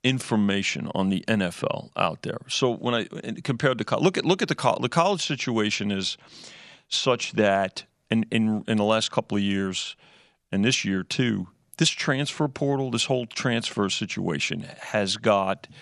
information on the NFL out there. So when I compared the look at look at the college, the college situation is such that in in in the last couple of years and this year too, this transfer portal, this whole transfer situation has got